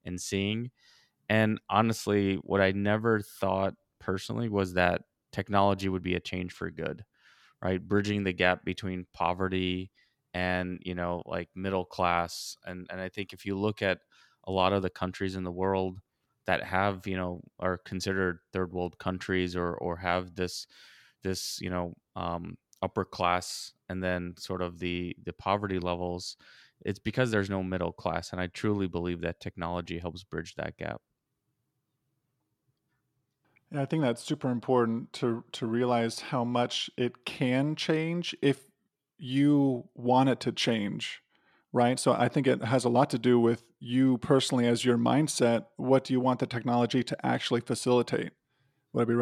and seeing and honestly what i never thought personally was that technology would be a change for good right bridging the gap between poverty and you know like middle class and and i think if you look at a lot of the countries in the world that have you know are considered third world countries or or have this this you know um upper class and then sort of the the poverty levels it's because there's no middle class and i truly believe that technology helps bridge that gap and i think that's super important to to realize how much it can change if you want it to change right so i think it has a lot to do with you personally, as your mindset, what do you want the technology to actually facilitate? Would it be